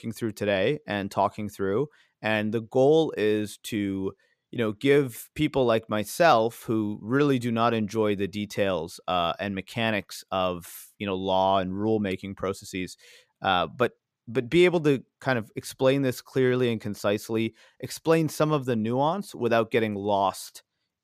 through today and talking through. And the goal is to, you know, give people like myself who really do not enjoy the details uh, and mechanics of you know law and rulemaking processes, uh, but but be able to kind of explain this clearly and concisely, explain some of the nuance without getting lost